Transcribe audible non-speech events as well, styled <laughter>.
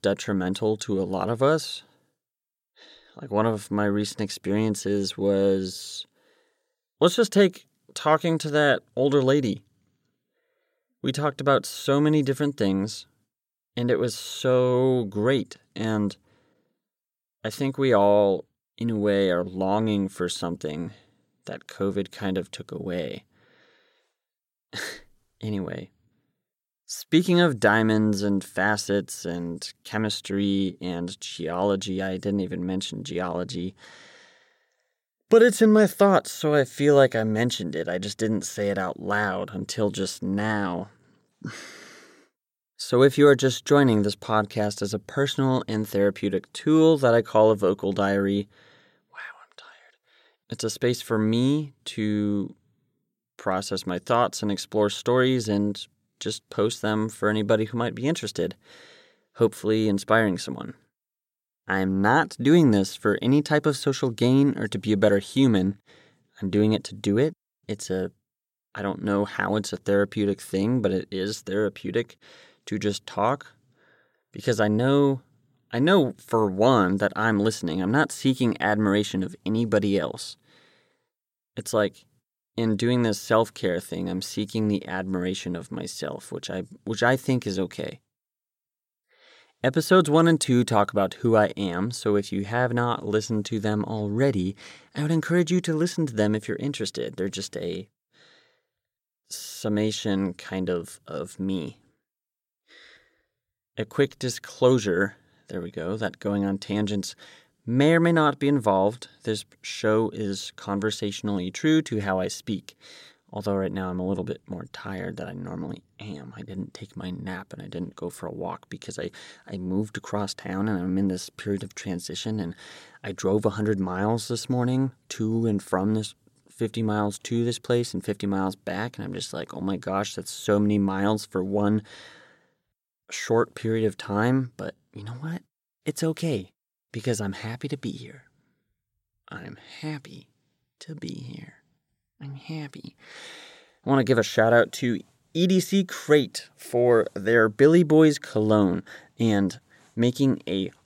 detrimental to a lot of us. Like one of my recent experiences was let's just take talking to that older lady. We talked about so many different things and it was so great and I think we all in a way are longing for something that covid kind of took away. <laughs> anyway, speaking of diamonds and facets and chemistry and geology, I didn't even mention geology but it's in my thoughts so i feel like i mentioned it i just didn't say it out loud until just now <laughs> so if you are just joining this podcast as a personal and therapeutic tool that i call a vocal diary wow i'm tired it's a space for me to process my thoughts and explore stories and just post them for anybody who might be interested hopefully inspiring someone I'm not doing this for any type of social gain or to be a better human. I'm doing it to do it. It's a I don't know how it's a therapeutic thing, but it is therapeutic to just talk because I know I know for one that I'm listening. I'm not seeking admiration of anybody else. It's like in doing this self-care thing, I'm seeking the admiration of myself, which I which I think is okay. Episodes one and two talk about who I am, so if you have not listened to them already, I would encourage you to listen to them if you're interested. They're just a summation, kind of, of me. A quick disclosure there we go, that going on tangents may or may not be involved. This show is conversationally true to how I speak. Although right now I'm a little bit more tired than I normally am. I didn't take my nap and I didn't go for a walk because I, I moved across town and I'm in this period of transition. And I drove 100 miles this morning to and from this 50 miles to this place and 50 miles back. And I'm just like, oh my gosh, that's so many miles for one short period of time. But you know what? It's okay because I'm happy to be here. I'm happy to be here. I'm happy. I want to give a shout out to EDC Crate for their Billy Boys cologne and making a